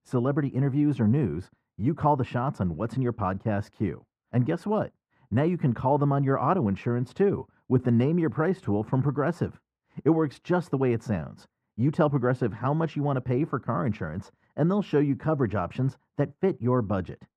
celebrity interviews or news, you call the shots on what's in your podcast queue. And guess what? Now you can call them on your auto insurance too with the Name Your Price tool from Progressive. It works just the way it sounds. You tell Progressive how much you want to pay for car insurance, and they'll show you coverage options that fit your budget.